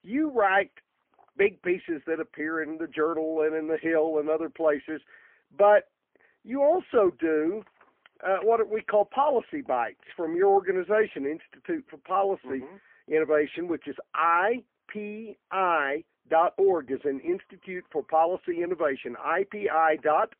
You write big pieces that appear in the Journal and in the Hill and other places, but you also do. Uh, what are, we call Policy Bites from your organization, Institute for Policy mm-hmm. Innovation, which is IPI.org, is an in Institute for Policy Innovation,